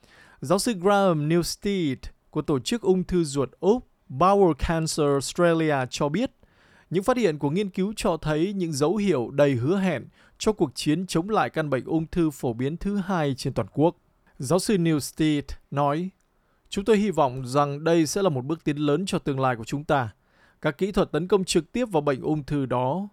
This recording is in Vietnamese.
Giáo sư Graham Newstead của tổ chức ung thư ruột Úc, Bowel Cancer Australia cho biết, những phát hiện của nghiên cứu cho thấy những dấu hiệu đầy hứa hẹn cho cuộc chiến chống lại căn bệnh ung thư phổ biến thứ hai trên toàn quốc. Giáo sư Newstead nói: "Chúng tôi hy vọng rằng đây sẽ là một bước tiến lớn cho tương lai của chúng ta, các kỹ thuật tấn công trực tiếp vào bệnh ung thư đó,